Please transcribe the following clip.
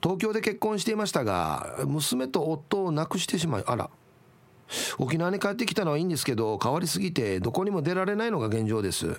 東京で結婚していましたが、娘と夫を亡くしてしまい、あら。沖縄に帰ってきたのはいいんですけど、変わりすぎて、どこにも出られないのが現状です